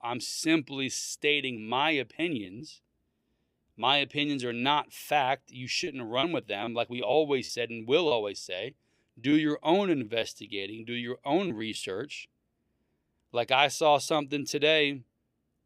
I'm simply stating my opinions. My opinions are not fact. You shouldn't run with them, like we always said and will always say. Do your own investigating, do your own research. Like I saw something today